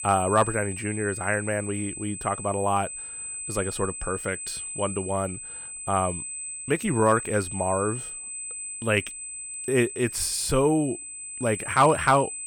uh, Robert Downey Jr. as Iron Man, we we talk about a lot is like a sort of perfect one to one. Mickey Rourke as Marv, like it, it's so. Like how how